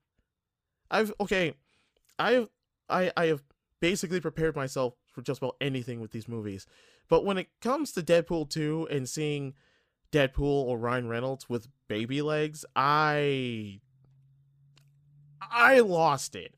I've okay, I I I have basically prepared myself for just about anything with these movies, but when it comes to Deadpool two and seeing Deadpool or Ryan Reynolds with baby legs, I I lost it.